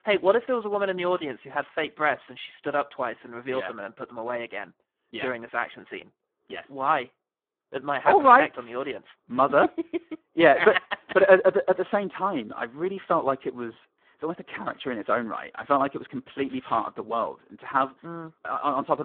hey, what if there was a woman in the audience who had fake breasts and she stood up twice and revealed yeah. them and then put them away again yeah. during this action scene? Yes. Why? It might have All an right. effect on the audience. Mother. yeah, but, but at, at, the, at the same time, I really felt like it was... It's almost a character in its own right. I felt like it was completely part of the world, and to have, mm. uh, on, on top of